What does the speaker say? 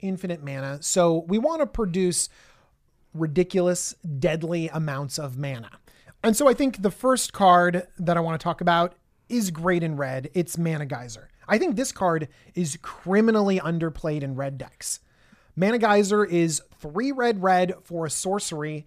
infinite mana. So we want to produce ridiculous, deadly amounts of mana. And so I think the first card that I want to talk about. Is great in red, it's mana geyser. I think this card is criminally underplayed in red decks. Mana Geyser is three red red for a sorcery,